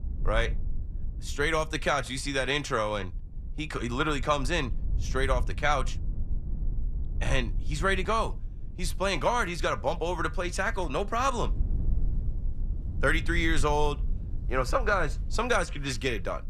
right? Straight off the couch. You see that intro and he, he literally comes in straight off the couch. And he's ready to go. He's playing guard. He's got to bump over to play tackle. No problem. 33 years old. You know, some guys, some guys could just get it done.